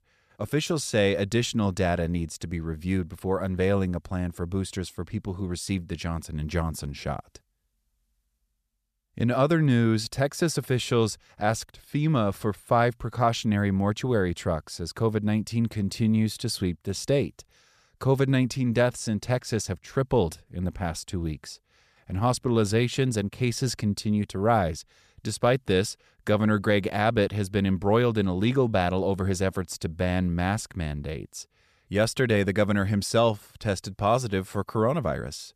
Officials say additional data needs to be reviewed before unveiling a plan for boosters for people who received the Johnson and Johnson shot. In other news, Texas officials asked FEMA for 5 precautionary mortuary trucks as COVID-19 continues to sweep the state. COVID-19 deaths in Texas have tripled in the past 2 weeks. And hospitalizations and cases continue to rise. Despite this, Governor Greg Abbott has been embroiled in a legal battle over his efforts to ban mask mandates. Yesterday, the governor himself tested positive for coronavirus.